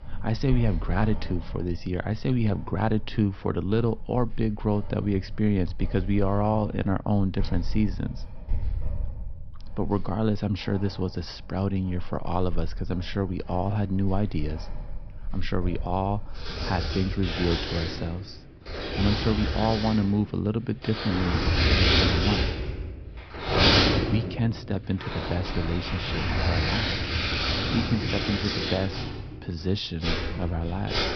I say we have gratitude for this year. I say we have gratitude for the little or big growth that we experience because we are all in our own different seasons. But regardless, I'm sure this was a sprouting year for all of us because I'm sure we all had new ideas. I'm sure we all had things revealed to ourselves. And I'm sure we all want to move a little bit differently in 2021. We can step into the best relationship of our life, we can step into the best position of our life,